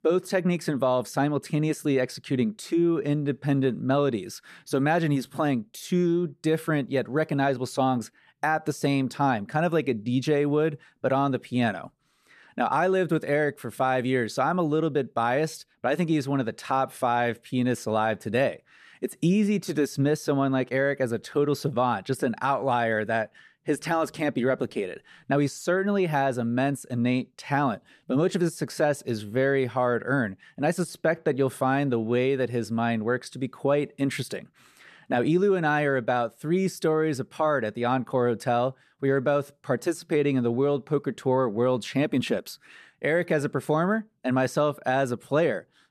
Both techniques involve simultaneously executing two independent melodies. So imagine he's playing two different yet recognizable songs. At the same time, kind of like a DJ would, but on the piano. Now, I lived with Eric for five years, so I'm a little bit biased, but I think he's one of the top five pianists alive today. It's easy to dismiss someone like Eric as a total savant, just an outlier that his talents can't be replicated. Now, he certainly has immense innate talent, but much of his success is very hard earned. And I suspect that you'll find the way that his mind works to be quite interesting now elu and i are about three stories apart at the encore hotel we are both participating in the world poker tour world championships eric as a performer and myself as a player